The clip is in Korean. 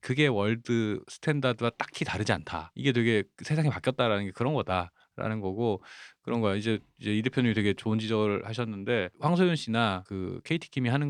그게 월드 스탠다드와 딱히 다르지 않다. 이게 되게 세상이 바뀌었다라는 게 그런 거다. 하는 거고 그런 거야 이제 이대표님이 이제 되게 좋은 지적을 하셨는데 황소윤 씨나 그 KT 팀이 하는